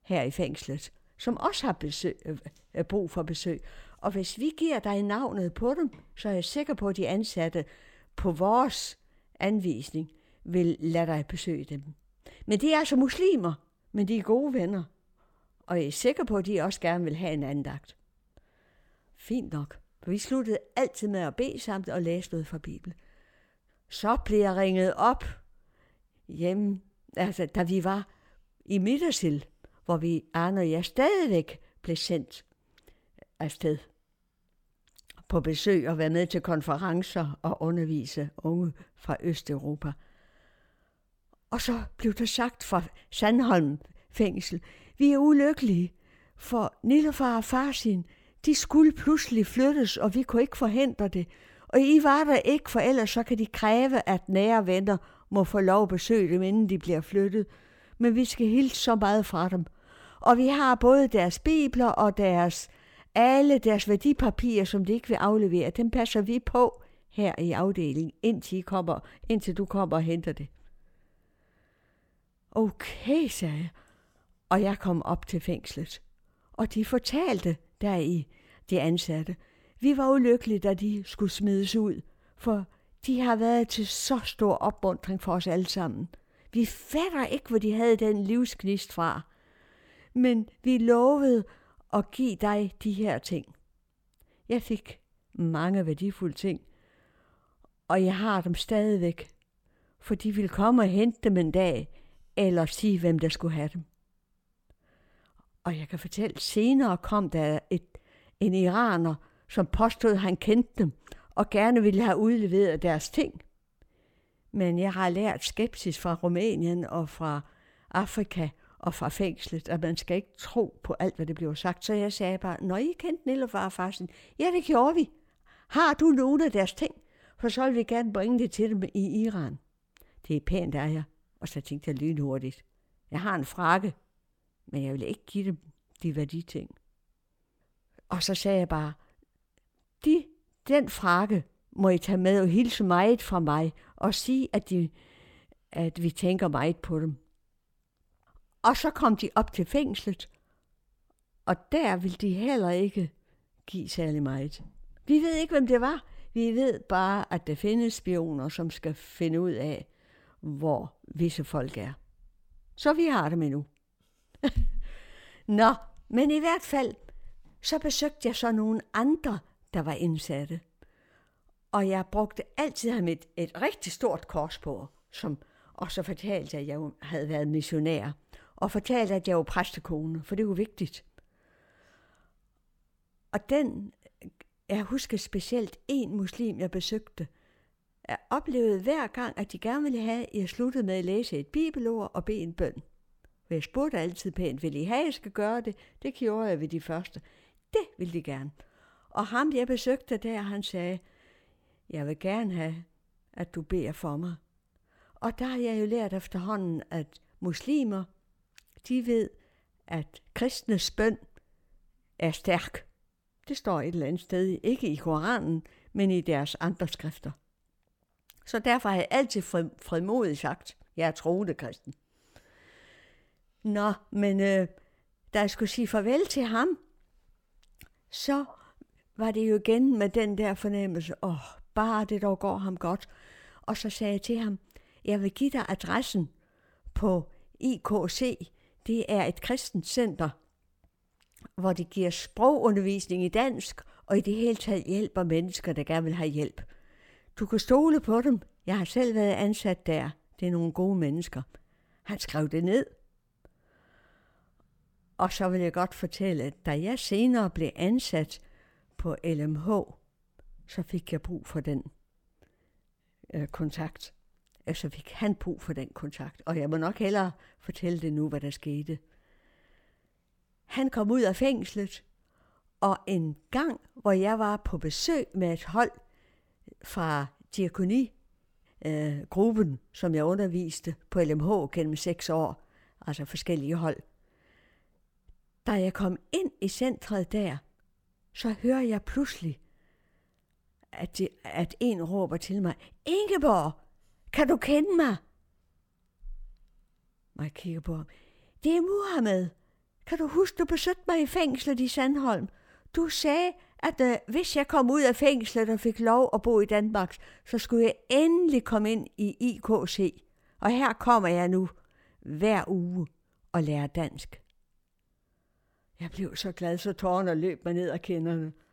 her i fængslet som også har besøg, øh, brug for besøg. Og hvis vi giver dig navnet på dem, så er jeg sikker på, at de ansatte på vores anvisning vil lade dig besøge dem. Men de er altså muslimer, men de er gode venner. Og jeg er sikker på, at de også gerne vil have en andagt. Fint nok. For vi sluttede altid med at bede samt og læse noget fra Bibelen. Så bliver jeg ringet op hjemme, altså, da vi var i Midtersilv, hvor vi, Arne og jeg, stadigvæk blev sendt afsted på besøg og være med til konferencer og undervise unge fra Østeuropa. Og så blev der sagt fra Sandholm fængsel, vi er ulykkelige, for nillefar og far sin, de skulle pludselig flyttes, og vi kunne ikke forhindre det. Og I var der ikke, for ellers så kan de kræve, at nære venner må få lov at besøge dem, inden de bliver flyttet. Men vi skal helt så meget fra dem og vi har både deres bibler og deres, alle deres værdipapirer, som de ikke vil aflevere. Den passer vi på her i afdelingen, indtil, I kommer, indtil du kommer og henter det. Okay, sagde jeg. Og jeg kom op til fængslet. Og de fortalte der i de ansatte. Vi var ulykkelige, da de skulle smides ud. For de har været til så stor opmundring for os alle sammen. Vi fatter ikke, hvor de havde den livsknist fra. Men vi lovede at give dig de her ting. Jeg fik mange værdifulde ting, og jeg har dem stadigvæk, for de ville komme og hente dem en dag, eller sige hvem der skulle have dem. Og jeg kan fortælle, at senere kom der et, en iraner, som påstod, at han kendte dem, og gerne ville have udleveret deres ting. Men jeg har lært skepsis fra Rumænien og fra Afrika og fra fængslet, og man skal ikke tro på alt, hvad det bliver sagt. Så jeg sagde bare, når I kendte Nillefar og far. ja, det gjorde vi. Har du nogen af deres ting? For så, så vil vi gerne bringe det til dem i Iran. Det er pænt af jer. Og så tænkte jeg lynhurtigt, jeg har en frakke, men jeg vil ikke give dem de ting. Og så sagde jeg bare, de, den frakke må I tage med og hilse meget fra mig og sige, at, de, at vi tænker meget på dem. Og så kom de op til fængslet, og der ville de heller ikke give særlig meget. Vi ved ikke, hvem det var. Vi ved bare, at der findes spioner, som skal finde ud af, hvor visse folk er. Så vi har det med nu. Nå, men i hvert fald, så besøgte jeg så nogle andre, der var indsatte. Og jeg brugte altid et, et rigtig stort kors på, og så fortalte at jeg havde været missionær og fortalte, at jeg var præstekone, for det var vigtigt. Og den, jeg husker specielt en muslim, jeg besøgte, er oplevede hver gang, at de gerne ville have, at jeg sluttede med at læse et bibelord og bede en bøn. Og jeg spurgte altid pænt, vil I have, at jeg skal gøre det? Det gjorde jeg ved de første. Det ville de gerne. Og ham, jeg besøgte der, han sagde, jeg vil gerne have, at du beder for mig. Og der har jeg jo lært efterhånden, at muslimer, de ved, at kristnes bøn er stærk. Det står et eller andet sted, ikke i Koranen, men i deres andre skrifter. Så derfor har jeg altid frimodigt sagt, jeg er troende kristen. Nå, men øh, der jeg skulle sige farvel til ham, så var det jo igen med den der fornemmelse. Åh, oh, bare det dog går ham godt. Og så sagde jeg til ham, jeg vil give dig adressen på IKC. Det er et kristent center, hvor de giver sprogundervisning i dansk og i det hele taget hjælper mennesker, der gerne vil have hjælp. Du kan stole på dem. Jeg har selv været ansat der. Det er nogle gode mennesker. Han skrev det ned. Og så vil jeg godt fortælle, at da jeg senere blev ansat på LMH, så fik jeg brug for den øh, kontakt så vi han brug for den kontakt. Og jeg må nok hellere fortælle det nu, hvad der skete. Han kom ud af fængslet, og en gang, hvor jeg var på besøg med et hold fra Diakoni- øh, gruppen, som jeg underviste på LMH gennem seks år, altså forskellige hold. Da jeg kom ind i centret der, så hører jeg pludselig, at, de, at en råber til mig, Ingeborg! Kan du kende mig? På ham. Det er Muhammed. Kan du huske, du besøgte mig i fængslet i Sandholm? Du sagde, at øh, hvis jeg kom ud af fængslet og fik lov at bo i Danmark, så skulle jeg endelig komme ind i IKC. Og her kommer jeg nu, hver uge, og lærer dansk. Jeg blev så glad, så tårerne løb mig ned ad kenderne.